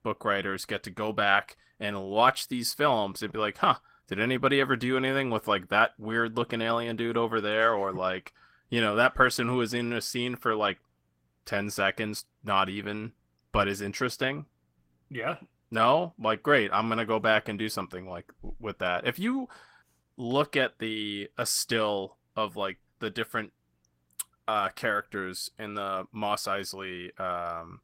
book writers get to go back and watch these films and be like, huh, did anybody ever do anything with, like, that weird-looking alien dude over there? or, like, you know, that person who was in a scene for, like, ten seconds, not even, but is interesting? Yeah. No? Like, great, I'm gonna go back and do something, like, w- with that. If you look at the uh, still of, like, the different, uh, characters in the Moss Eisley, um,